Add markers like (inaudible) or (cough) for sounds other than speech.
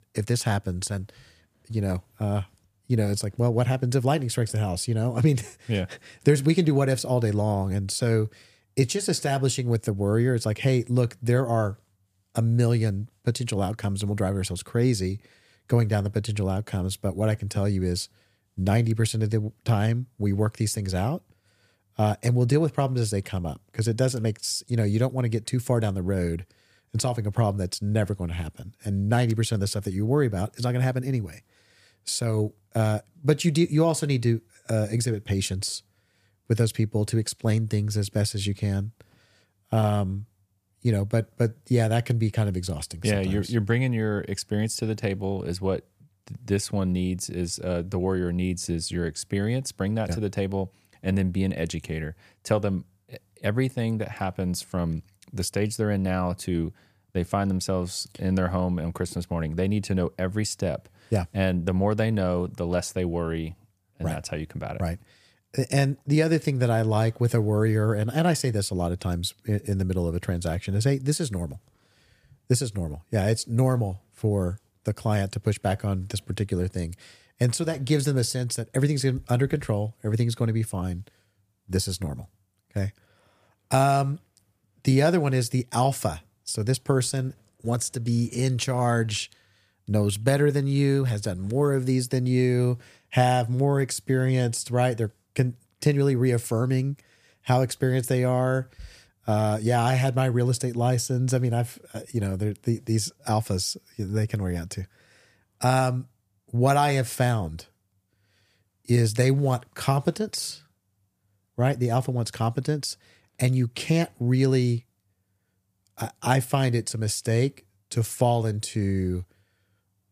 if this happens, and you know. uh, you know it's like well what happens if lightning strikes the house you know i mean yeah (laughs) there's we can do what ifs all day long and so it's just establishing with the worrier it's like hey look there are a million potential outcomes and we'll drive ourselves crazy going down the potential outcomes but what i can tell you is 90% of the time we work these things out uh, and we'll deal with problems as they come up because it doesn't make you know you don't want to get too far down the road in solving a problem that's never going to happen and 90% of the stuff that you worry about is not going to happen anyway so, uh, but you do, you also need to uh, exhibit patience with those people to explain things as best as you can, um, you know, but, but yeah, that can be kind of exhausting. Yeah. Sometimes. You're, you're bringing your experience to the table is what th- this one needs is uh, the warrior needs is your experience, bring that yeah. to the table and then be an educator, tell them everything that happens from the stage they're in now to they find themselves in their home on Christmas morning. They need to know every step. Yeah. And the more they know, the less they worry. And right. that's how you combat it. Right. And the other thing that I like with a worrier, and, and I say this a lot of times in the middle of a transaction, is hey, this is normal. This is normal. Yeah. It's normal for the client to push back on this particular thing. And so that gives them a sense that everything's under control. Everything's going to be fine. This is normal. Okay. Um, the other one is the alpha. So this person wants to be in charge. Knows better than you, has done more of these than you, have more experience, right? They're continually reaffirming how experienced they are. Uh, yeah, I had my real estate license. I mean, I've, uh, you know, they're, the, these alphas, they can work out too. Um, what I have found is they want competence, right? The alpha wants competence, and you can't really. I, I find it's a mistake to fall into.